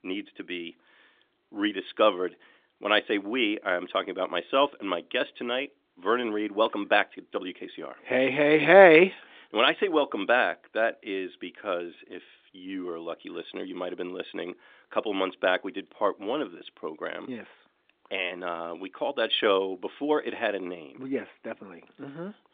needs to be rediscovered when i say we i'm talking about myself and my guest tonight vernon reed welcome back to wkcr hey hey hey and when i say welcome back that is because if you are a lucky listener you might have been listening a couple of months back we did part one of this program yes and uh we called that show before it had a name well, yes definitely mm-hmm.